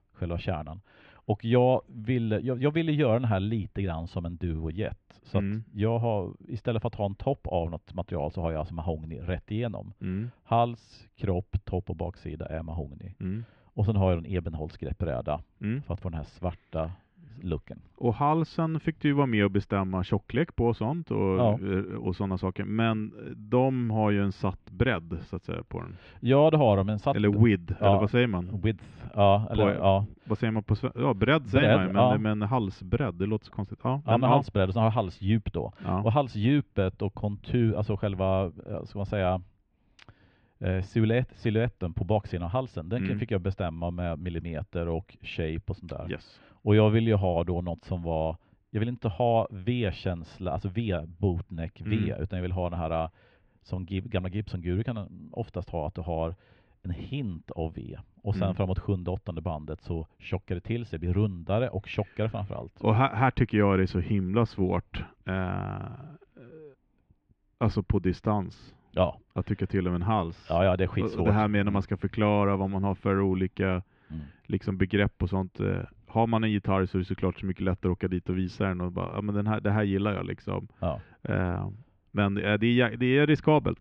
själva kärnan. Och jag, ville, jag, jag ville göra den här lite grann som en Duo-jet. Mm. Istället för att ha en topp av något material så har jag alltså mahogny rätt igenom. Mm. Hals, kropp, topp och baksida är mm. och Sen har jag en ebenholts mm. för att få den här svarta Looking. Och halsen fick du ju vara med och bestämma tjocklek på sånt och, ja. och sådana saker, Men de har ju en satt bredd så att säga på den? Ja det har de. En satt eller wid, ja. eller vad säger man? Width. Ja, eller, på, ja. ja. Vad säger man på Ja bredd, bredd säger man ju, ja. men halsbredd? Det låter så konstigt. Ja, men ja, men ja. halsbredd och så har halsdjup då. Ja. Och halsdjupet och kontur alltså själva... Ska man säga, siluetten på baksidan av halsen, den mm. fick jag bestämma med millimeter och shape. och sånt där. Yes. och Jag vill ju ha då något som var... Jag vill inte ha V-känsla, alltså V-bootneck, mm. v, utan jag vill ha den här... Som gamla som guru kan oftast ha, att du har en hint av V. Och sen mm. framåt sjunde, åttonde bandet så tjockar det till sig, blir rundare och tjockare framförallt. Här, här tycker jag det är så himla svårt, eh, alltså på distans. Jag tycker till om en hals. Ja, ja, det, är det här med när man ska förklara vad man har för olika mm. liksom begrepp och sånt. Har man en gitarr så är det såklart så mycket lättare att åka dit och visa den. Och bara, ja, men den här, det här gillar jag. liksom ja. Men det är, det är